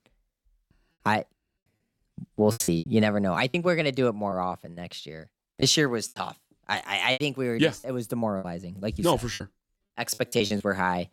I we'll see you never know I think we're gonna do it more often next year this year was tough I I, I think we were yeah. just it was demoralizing like you no, said. for sure expectations were high